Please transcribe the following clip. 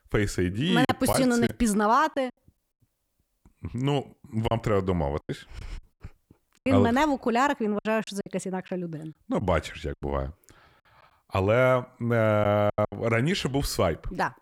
Face ID, У Мене пальці. постійно не впізнавати. Ну, вам треба домовитись. Він мене Але... в окулярах, він вважає, що це якась інакша людина. Ну, бачиш, як буває. Але е, раніше був свайп, да.